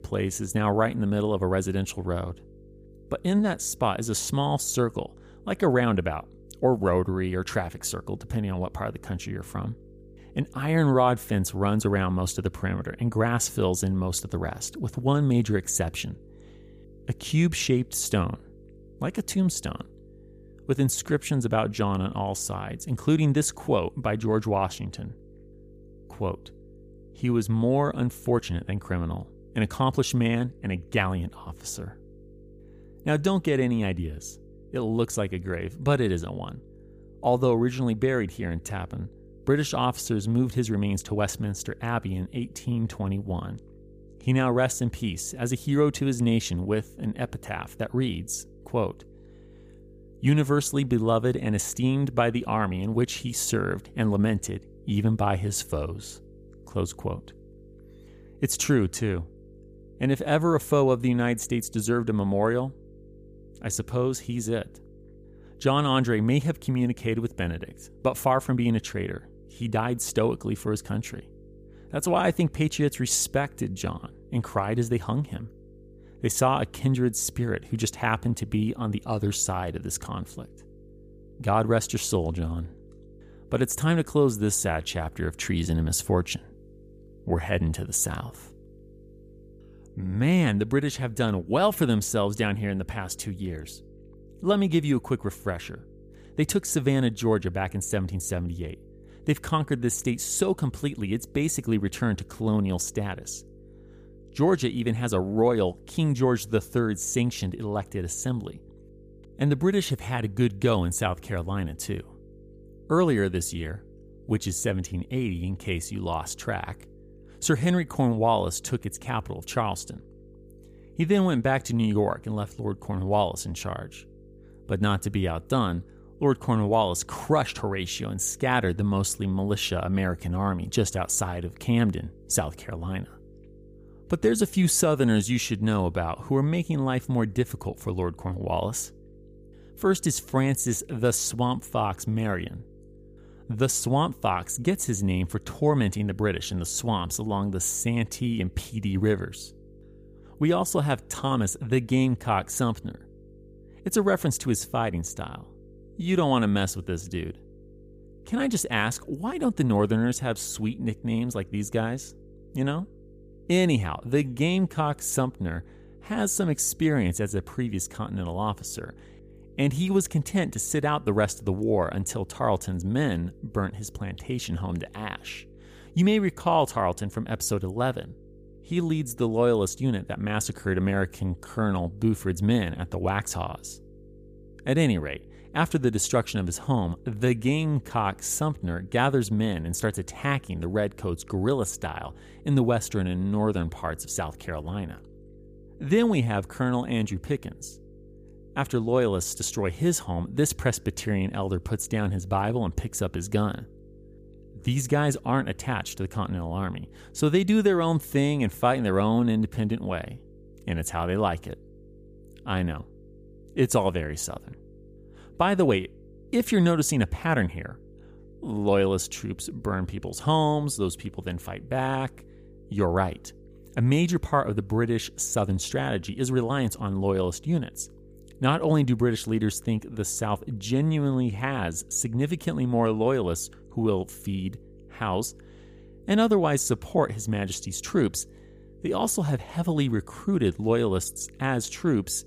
place is now right in the middle of a residential road. But in that spot is a small circle, like a roundabout, or rotary, or traffic circle, depending on what part of the country you're from. An iron rod fence runs around most of the perimeter, and grass fills in most of the rest, with one major exception a cube shaped stone, like a tombstone. With inscriptions about John on all sides, including this quote by George Washington quote, He was more unfortunate than criminal, an accomplished man and a gallant officer. Now, don't get any ideas. It looks like a grave, but it isn't one. Although originally buried here in Tappan, British officers moved his remains to Westminster Abbey in 1821. He now rests in peace as a hero to his nation with an epitaph that reads, quote, Universally beloved and esteemed by the army in which he served and lamented even by his foes. Quote. It's true, too. And if ever a foe of the United States deserved a memorial, I suppose he's it. John Andre may have communicated with Benedict, but far from being a traitor, he died stoically for his country. That's why I think patriots respected John and cried as they hung him. They saw a kindred spirit who just happened to be on the other side of this conflict. God rest your soul, John. But it's time to close this sad chapter of treason and misfortune. We're heading to the South. Man, the British have done well for themselves down here in the past two years. Let me give you a quick refresher. They took Savannah, Georgia, back in 1778. They've conquered this state so completely it's basically returned to colonial status. Georgia even has a royal King George III sanctioned elected assembly. And the British have had a good go in South Carolina, too. Earlier this year, which is 1780 in case you lost track, Sir Henry Cornwallis took its capital of Charleston. He then went back to New York and left Lord Cornwallis in charge. But not to be outdone, Lord Cornwallis crushed Horatio and scattered the mostly militia American army just outside of Camden, South Carolina. But there's a few southerners you should know about who are making life more difficult for Lord Cornwallis. First is Francis the Swamp Fox Marion. The Swamp Fox gets his name for tormenting the British in the swamps along the Santee and Pee rivers. We also have Thomas the Gamecock Sumpner. It's a reference to his fighting style. You don't want to mess with this dude. Can I just ask why don't the northerners have sweet nicknames like these guys, you know? Anyhow, the Gamecock Sumpner has some experience as a previous continental officer, and he was content to sit out the rest of the war until Tarleton's men burnt his plantation home to ash. You may recall Tarleton from episode eleven. He leads the loyalist unit that massacred American Colonel Buford's men at the Waxhaws at any rate after the destruction of his home the gamecock sumpner gathers men and starts attacking the redcoats guerrilla style in the western and northern parts of south carolina then we have colonel andrew pickens after loyalists destroy his home this presbyterian elder puts down his bible and picks up his gun. these guys aren't attached to the continental army so they do their own thing and fight in their own independent way and it's how they like it i know. It's all very Southern. By the way, if you're noticing a pattern here, Loyalist troops burn people's homes, those people then fight back. You're right. A major part of the British Southern strategy is reliance on Loyalist units. Not only do British leaders think the South genuinely has significantly more Loyalists who will feed, house, and otherwise support His Majesty's troops, they also have heavily recruited Loyalists as troops.